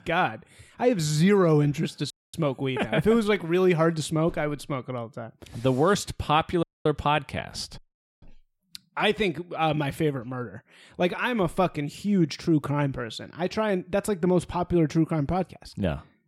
God, I have zero interest to smoke weed now. If it was like really hard to smoke, I would smoke it all the time. The worst popular podcast. I think uh, my favorite murder. Like I'm a fucking huge true crime person. I try and that's like the most popular true crime podcast. Yeah,